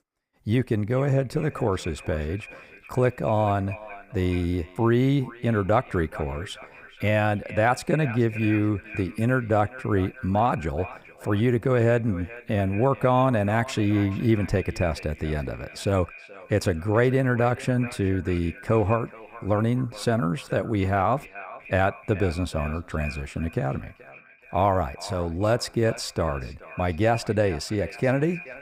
you can go ahead to the courses page, click on the free introductory course, and that's going to give you the introductory module for you to go ahead and, and work on and actually even take a test at the end of it. So it's a great introduction to the cohort learning centers that we have at the business owner transition academy. All right, so let's get started. My guest today is CX Kennedy.